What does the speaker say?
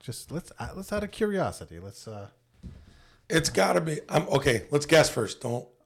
Just let's let's out of curiosity. Let's uh, it's uh, gotta be I'm okay. Let's guess first. Don't